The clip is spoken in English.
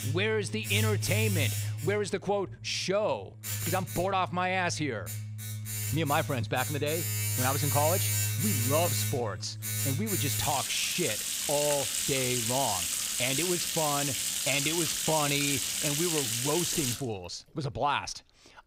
Where is the entertainment? Where is the quote show? Because I'm bored off my ass here. Me and my friends back in the day when I was in college, we loved sports and we would just talk shit all day long. And it was fun and it was funny and we were roasting fools. It was a blast.